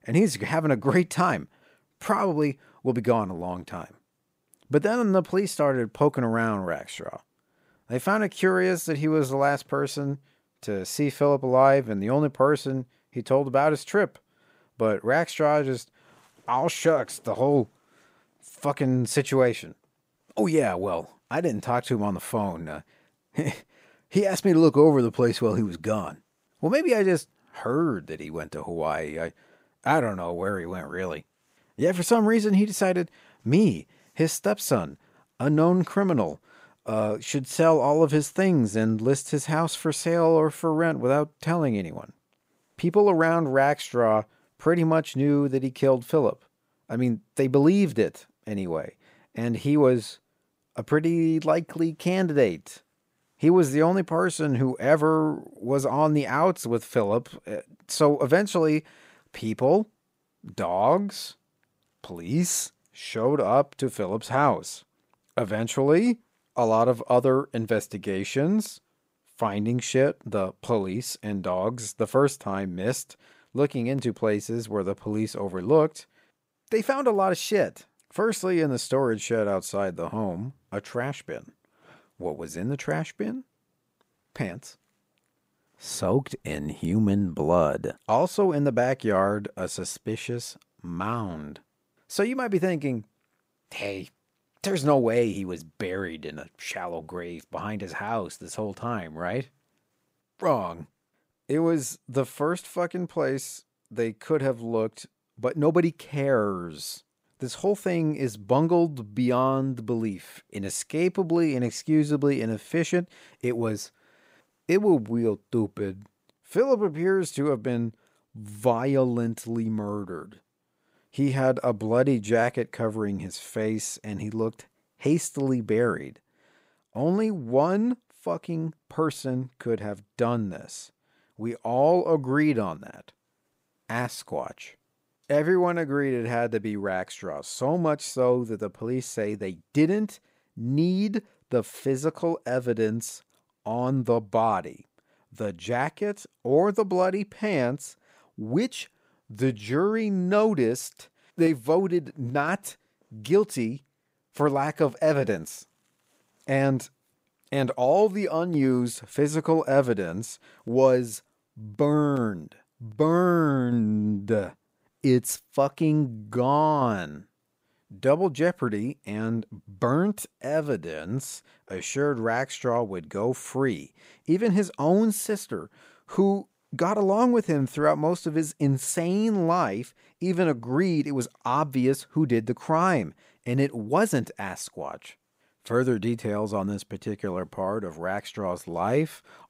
and he's having a great time probably will be gone a long time but then the police started poking around rackstraw they found it curious that he was the last person to see philip alive and the only person he told about his trip. but rackstraw just all shucks the whole fucking situation. oh yeah, well, i didn't talk to him on the phone. Uh, he asked me to look over the place while he was gone. well, maybe i just heard that he went to hawaii. i, I don't know where he went, really. yet yeah, for some reason he decided me, his stepson, a known criminal, uh, should sell all of his things and list his house for sale or for rent without telling anyone. People around Rackstraw pretty much knew that he killed Philip. I mean, they believed it anyway. And he was a pretty likely candidate. He was the only person who ever was on the outs with Philip. So eventually, people, dogs, police showed up to Philip's house. Eventually, a lot of other investigations. Finding shit the police and dogs the first time missed, looking into places where the police overlooked, they found a lot of shit. Firstly, in the storage shed outside the home, a trash bin. What was in the trash bin? Pants. Soaked in human blood. Also in the backyard, a suspicious mound. So you might be thinking, hey, there's no way he was buried in a shallow grave behind his house this whole time, right? Wrong. It was the first fucking place they could have looked, but nobody cares. This whole thing is bungled beyond belief. Inescapably, inexcusably inefficient. It was. It was real stupid. Philip appears to have been violently murdered he had a bloody jacket covering his face and he looked hastily buried only one fucking person could have done this we all agreed on that asquatch everyone agreed it had to be Rackstraw, so much so that the police say they didn't need the physical evidence on the body the jacket or the bloody pants which the jury noticed they voted not guilty for lack of evidence and and all the unused physical evidence was burned burned it's fucking gone double jeopardy and burnt evidence assured rackstraw would go free even his own sister who Got along with him throughout most of his insane life, even agreed it was obvious who did the crime, and it wasn't Asquatch. Further details on this particular part of Rackstraw's life